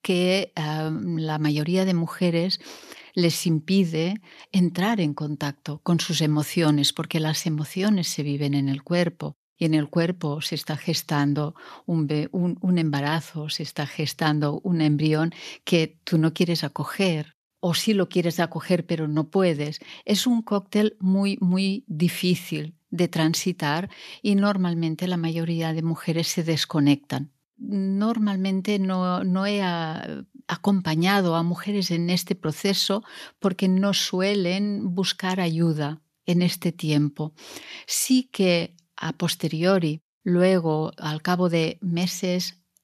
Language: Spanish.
que uh, la mayoría de mujeres les impide entrar en contacto con sus emociones, porque las emociones se viven en el cuerpo y en el cuerpo se está gestando un, be- un embarazo, se está gestando un embrión que tú no quieres acoger o si sí lo quieres acoger pero no puedes. Es un cóctel muy, muy difícil de transitar y normalmente la mayoría de mujeres se desconectan. Normalmente no, no he a, acompañado a mujeres en este proceso porque no suelen buscar ayuda en este tiempo. Sí que a posteriori, luego al cabo de meses